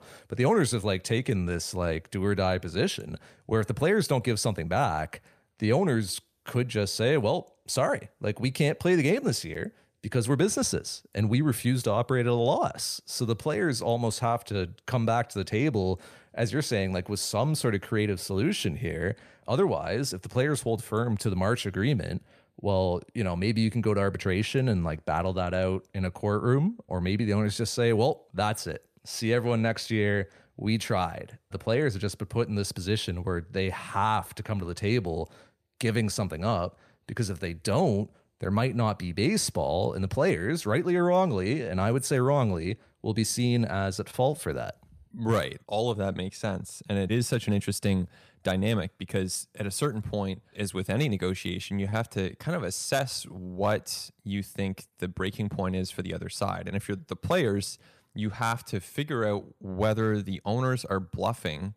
but the owners have like taken this like do or die position where if the players don't give something back the owners could just say well sorry like we can't play the game this year because we're businesses and we refuse to operate at a loss so the players almost have to come back to the table as you're saying like with some sort of creative solution here otherwise if the players hold firm to the march agreement well, you know, maybe you can go to arbitration and like battle that out in a courtroom. Or maybe the owners just say, well, that's it. See everyone next year. We tried. The players have just been put in this position where they have to come to the table giving something up because if they don't, there might not be baseball. And the players, rightly or wrongly, and I would say wrongly, will be seen as at fault for that. Right. All of that makes sense. And it is such an interesting dynamic because, at a certain point, as with any negotiation, you have to kind of assess what you think the breaking point is for the other side. And if you're the players, you have to figure out whether the owners are bluffing.